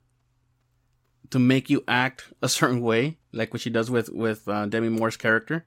to make you act a certain way, like what she does with with uh, Demi Moore's character.